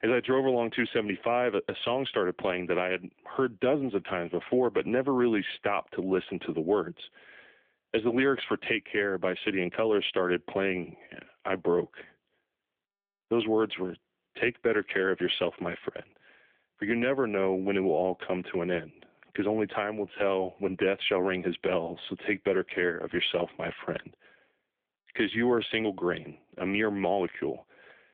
As I drove along 275, a song started playing that I had heard dozens of times before, but never really stopped to listen to the words. As the lyrics for Take Care by City and Color started playing, I broke. Those words were Take better care of yourself, my friend, for you never know when it will all come to an end. Because only time will tell when death shall ring his bell. So take better care of yourself, my friend. Because you are a single grain, a mere molecule,